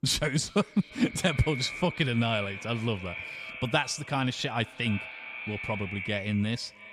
shows up temple just fucking annihilates i love that but that's the kind of shit i think we'll probably get in this